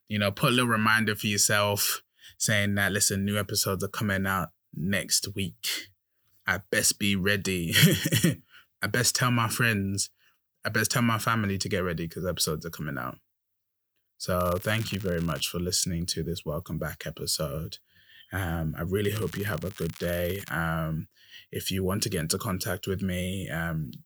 You know, put a little reminder for yourself. Saying that, listen, new episodes are coming out next week. I best be ready. I best tell my friends. I best tell my family to get ready because episodes are coming out. So thank you very much for listening to this welcome back episode. Um, I really hope you have a good day. Um, if you want to get into contact with me, um,